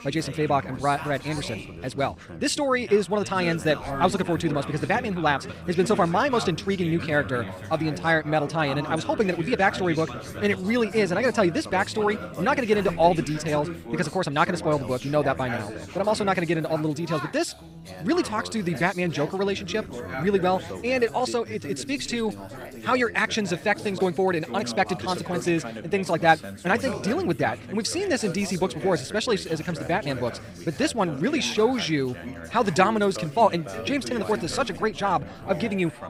by Jason Fabach and Brad Anderson as well. This story is one of the tie ins that I was looking forward to the most because The Batman Who Laughs has been so far my most intriguing new character of the entire metal tie in. And I was hoping that it would be a backstory book and it really is and i gotta tell you this backstory i'm not gonna get into all the details because of course i'm not gonna spoil the book you know that by now but i'm also not gonna get into all the little details but this really talks to the batman joker relationship really well and it also it, it speaks to how your actions affect things going forward and unexpected consequences and things like that and I think dealing with that, and we've seen this in DC books before, especially as it comes to Batman books, but this one really shows you how the dominoes can fall. And James 10 and the 4th does such a great job of giving you